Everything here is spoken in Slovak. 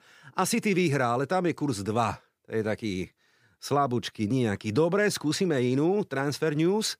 A ty vyhrá, ale tam je kurz 2. To je taký slabúčky, nejaký. Dobre, skúsime inú. Transfer news.